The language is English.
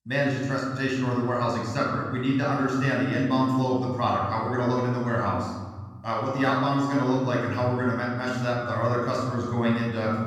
manage the transportation or the warehousing separate. We need to understand the inbound flow of the product, how we're going to load in the warehouse, uh, what the outbound is going to look like, and how we're going to ma- mesh that with our other customers going into